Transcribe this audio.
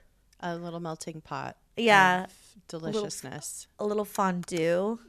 a little melting pot. Yeah. Of- deliciousness a little fondue